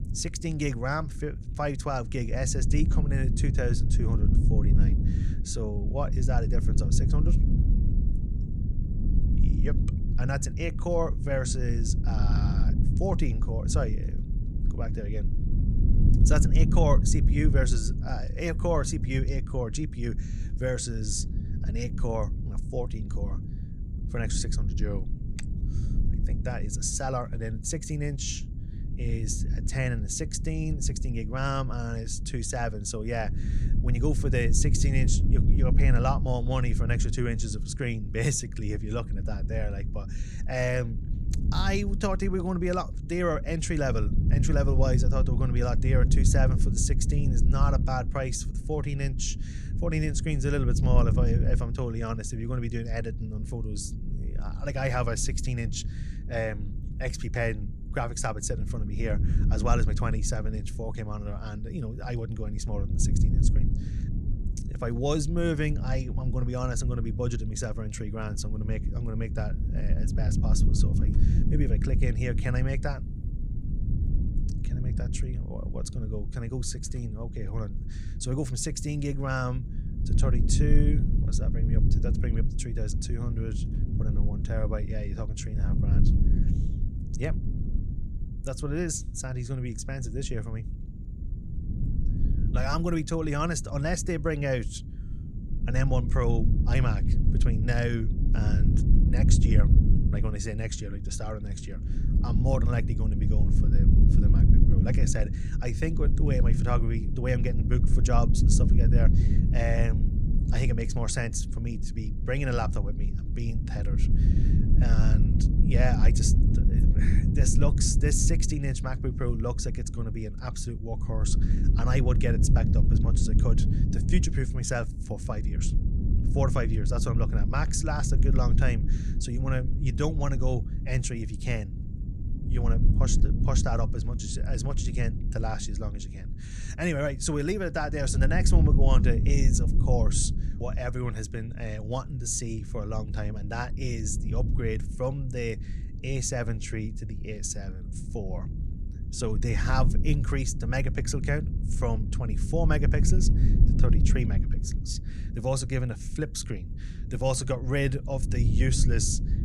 16 gig RAM, five twelve gig SSD, coming in at two thousand two hundred forty nine. So what is that? A difference of six hundred. Yep. And that's an eight-core versus uh fourteen-core. Sorry, go back there again. So that's an eight core CPU versus a uh, eight core CPU, eight core GPU versus an eight core, you know, fourteen core for an extra six hundred euro. I think that is a seller. And then 16 inch is a 10 and a 16, 16 gig RAM, and it's 2.7. So yeah, when you go for the 16 inch, you are paying a lot more money for an extra two inches of a screen, basically, if you're looking at that there, like but um I thought they were going to be a lot They're entry level, entry level wise. I thought they were going to be a lot dearer. 2.7 for the 16 is not a bad price for the 14 inch. 14 inch screen is a little bit small. If I, if I'm totally honest, if you're going to be doing editing on photos, like I have a 16 inch um, XP pen graphics tablet sitting in front of me here, as well as my 27 inch 4k monitor. And you know, I wouldn't go any smaller than the 16 inch screen. If I was moving, I I'm going to be honest. I'm going to be budgeting myself around three grand, so I'm going to make I'm going to make that uh, as best possible. So if I maybe if I click in here, can I make that? Can I make that three? What's going to go? Can I go sixteen? Okay, hold on. So I go from sixteen gig RAM to thirty two. What does that bring me up to? That's bringing me up to three thousand two hundred. Put in a one terabyte. Yeah, you're talking three and a half grand. Yep, yeah, that's what it is. Sandy's going to be expensive this year for me. Like I'm going to be totally honest, unless they bring out an M1 Pro iMac between now and next year, like when they say next year, like the start of next year, I'm more than likely going to be going for the for the MacBook Pro. Like I said, I think with the way my photography, the way I'm getting booked for jobs and stuff to get there, um, I think it makes more sense for me to be bringing a laptop with me and being tethered and yeah i just this looks this 16 inch macbook pro looks like it's going to be an absolute workhorse and i would get it spec'd up as much as i could to future proof myself for five years four to five years that's what i'm looking at max lasts a good long time so you want to you don't want to go entry if you can you want to push the, push that up as much as as much as much you can to last you as long as you can. Anyway, right, so we'll leave it at that there. So the next one we'll go on to is, of course, what everyone has been uh, wanting to see for a long time, and that is the upgrade from the A7 III to the A7 IV. So they have increased the megapixel count from 24 megapixels to 33 megapixels. They've also given a flip screen, they've also got rid of the useless.